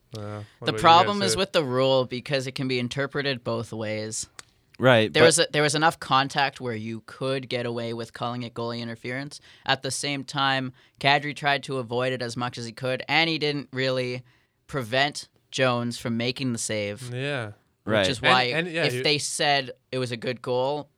the problem is with the rule because it can be interpreted both ways. Right. There but, was a, there was enough contact where you could get away with calling it goalie interference. At the same time, Kadri tried to avoid it as much as he could, and he didn't really prevent Jones from making the save. Yeah. Which right. Is why and, and, yeah, if he, they said it was a good goal,